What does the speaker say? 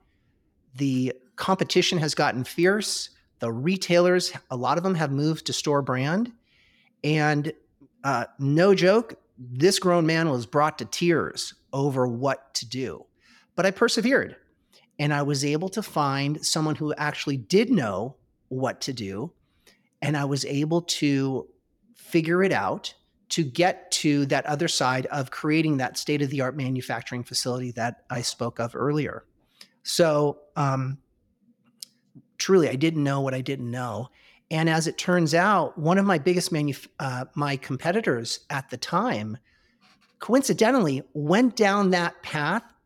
The competition has gotten fierce. The retailers, a lot of them have moved to store brand. And uh, no joke, this grown man was brought to tears over what to do. But I persevered and I was able to find someone who actually did know what to do. And I was able to figure it out to get. To that other side of creating that state of the art manufacturing facility that I spoke of earlier, so um, truly I didn't know what I didn't know, and as it turns out, one of my biggest manu- uh, my competitors at the time, coincidentally, went down that path